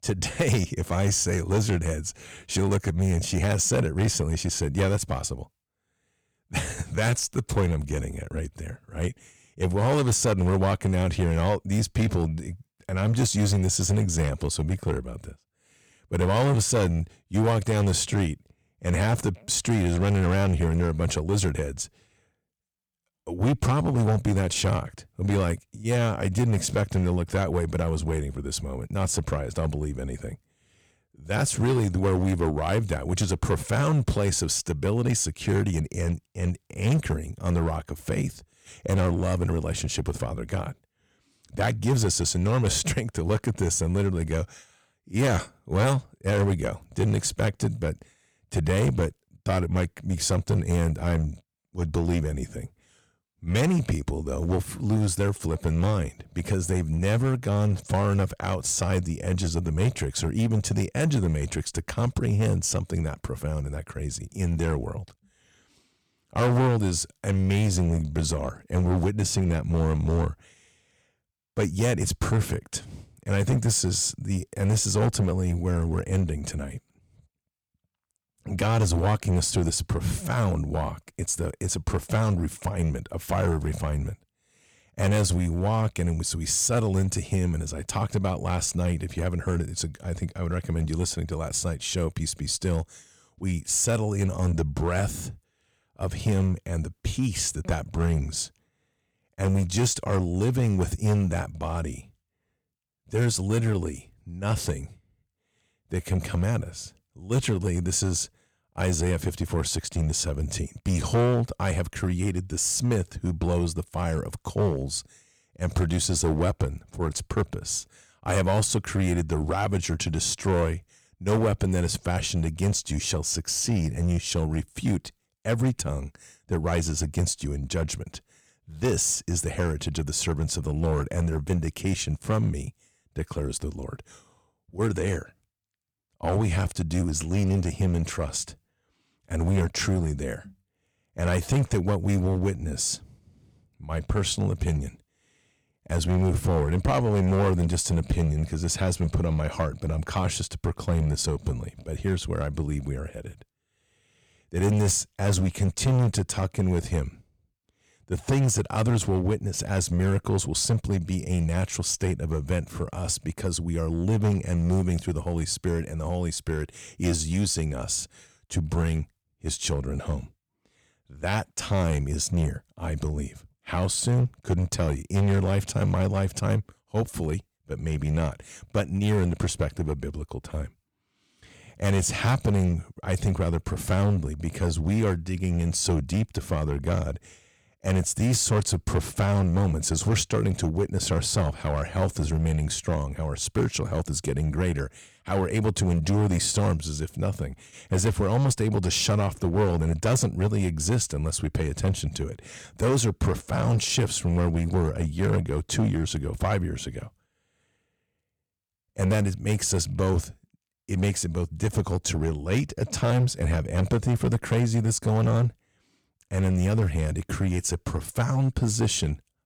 Today, if I say lizard heads, she'll look at me and she has said it recently. She said, Yeah, that's possible. that's the point I'm getting at right there, right? If all of a sudden we're walking out here and all these people, and I'm just using this as an example, so be clear about this. But if all of a sudden you walk down the street and half the street is running around here and there are a bunch of lizard heads, we probably won't be that shocked. We'll be like, yeah, I didn't expect them to look that way, but I was waiting for this moment. Not surprised. I'll believe anything. That's really where we've arrived at, which is a profound place of stability, security, and, and, and anchoring on the rock of faith and our love and relationship with Father God. That gives us this enormous strength to look at this and literally go, yeah, well, there we go. Didn't expect it, but today but thought it might be something and I would believe anything. Many people though will f- lose their flipping mind because they've never gone far enough outside the edges of the matrix or even to the edge of the matrix to comprehend something that profound and that crazy in their world. Our world is amazingly bizarre and we're witnessing that more and more. But yet it's perfect and i think this is the and this is ultimately where we're ending tonight god is walking us through this profound walk it's the it's a profound refinement a fire of refinement and as we walk and as we settle into him and as i talked about last night if you haven't heard it it's a, i think i would recommend you listening to last night's show peace be still we settle in on the breath of him and the peace that that brings and we just are living within that body there is literally nothing that can come at us. Literally, this is Isaiah fifty-four sixteen to seventeen. Behold, I have created the smith who blows the fire of coals and produces a weapon for its purpose. I have also created the ravager to destroy. No weapon that is fashioned against you shall succeed, and you shall refute every tongue that rises against you in judgment. This is the heritage of the servants of the Lord and their vindication from me. Declares the Lord. We're there. All we have to do is lean into Him and trust, and we are truly there. And I think that what we will witness, my personal opinion, as we move forward, and probably more than just an opinion, because this has been put on my heart, but I'm cautious to proclaim this openly. But here's where I believe we are headed that in this, as we continue to tuck in with Him, the things that others will witness as miracles will simply be a natural state of event for us because we are living and moving through the Holy Spirit, and the Holy Spirit is using us to bring His children home. That time is near, I believe. How soon? Couldn't tell you. In your lifetime, my lifetime, hopefully, but maybe not. But near in the perspective of biblical time. And it's happening, I think, rather profoundly because we are digging in so deep to Father God. And it's these sorts of profound moments as we're starting to witness ourselves, how our health is remaining strong, how our spiritual health is getting greater, how we're able to endure these storms as if nothing, as if we're almost able to shut off the world and it doesn't really exist unless we pay attention to it. Those are profound shifts from where we were a year ago, two years ago, five years ago. And that it makes us both, it makes it both difficult to relate at times and have empathy for the crazy that's going on. And on the other hand, it creates a profound position